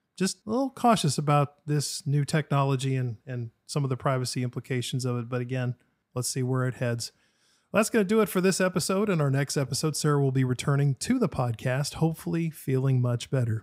just a little cautious about this new technology and and some of the privacy implications of it but again let's see where it heads well, that's going to do it for this episode and our next episode sarah will be returning to the podcast hopefully feeling much better